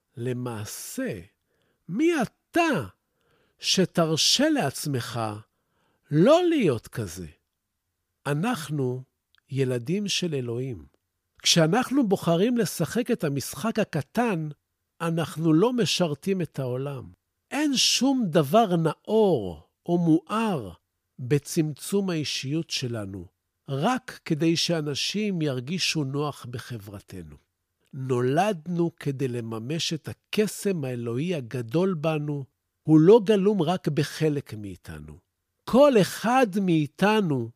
למעשה, מי אתה שתרשה לעצמך לא להיות כזה. אנחנו ילדים של אלוהים. כשאנחנו בוחרים לשחק את המשחק הקטן, אנחנו לא משרתים את העולם. אין שום דבר נאור או מואר בצמצום האישיות שלנו, רק כדי שאנשים ירגישו נוח בחברתנו. נולדנו כדי לממש את הקסם האלוהי הגדול בנו, הוא לא גלום רק בחלק מאיתנו. כל אחד מאיתנו